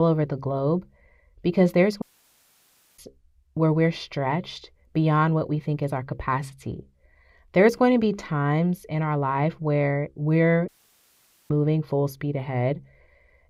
over the globe because there's going times where we're stretched beyond what we think is our capacity there's going to be times in our life where where moving full speed ahead